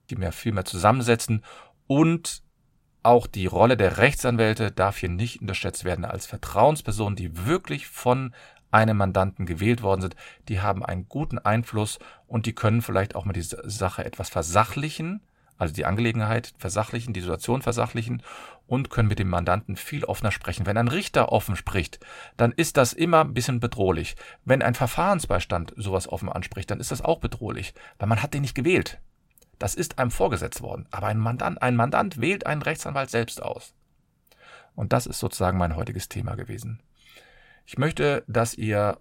viel mehr zusammensetzen und auch die Rolle der Rechtsanwälte darf hier nicht unterschätzt werden als Vertrauenspersonen, die wirklich von einem Mandanten gewählt worden sind. Die haben einen guten Einfluss und die können vielleicht auch mal die Sache etwas versachlichen also die Angelegenheit versachlichen, die Situation versachlichen und können mit dem Mandanten viel offener sprechen. Wenn ein Richter offen spricht, dann ist das immer ein bisschen bedrohlich. Wenn ein Verfahrensbeistand sowas offen anspricht, dann ist das auch bedrohlich, weil man hat den nicht gewählt. Das ist einem vorgesetzt worden. Aber ein Mandant, ein Mandant wählt einen Rechtsanwalt selbst aus. Und das ist sozusagen mein heutiges Thema gewesen. Ich möchte, dass ihr